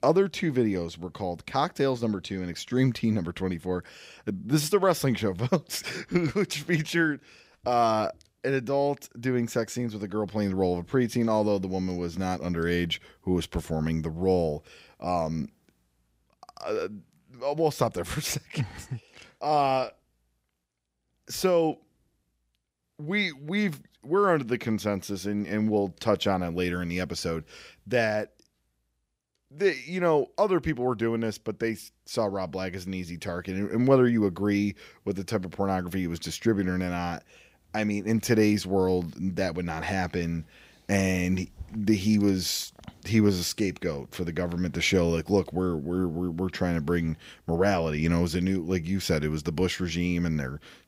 other two videos were called Cocktails Number no. Two and Extreme Teen Number no. 24. This is the wrestling show, folks, which featured uh, an adult doing sex scenes with a girl playing the role of a preteen, although the woman was not underage who was performing the role. Um uh, We'll stop there for a second. Uh, so, we we've we're under the consensus, and and we'll touch on it later in the episode. That the you know other people were doing this, but they saw Rob Black as an easy target. And, and whether you agree with the type of pornography he was distributing or not, I mean, in today's world, that would not happen. And. He was he was a scapegoat for the government to show like look we're we're we're we're trying to bring morality you know it was a new like you said it was the Bush regime and they're